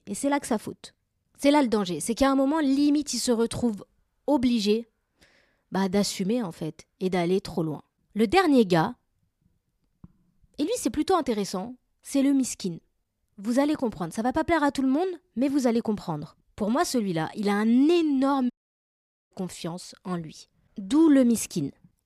Et c'est là que ça fout. C'est là le danger. C'est qu'à un moment, limite, il se retrouve obligé bah, d'assumer en fait et d'aller trop loin. Le dernier gars, et lui c'est plutôt intéressant, c'est le miskin. Vous allez comprendre, ça va pas plaire à tout le monde, mais vous allez comprendre. Pour moi, celui-là, il a un énorme confiance en lui. D'où le miskin.